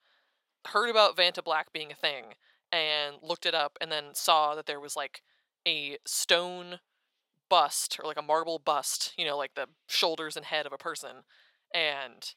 heard about Vanta black being a thing and looked it up and then saw that there was like a stone bust or like a marble bust, you know, like the shoulders and head of a person. And